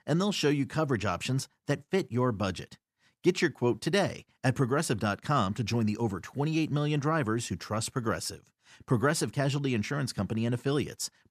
and they'll show you coverage options that fit your budget. Get your quote today at progressive.com to join the over 28 million drivers who trust Progressive. Progressive Casualty Insurance Company and Affiliates.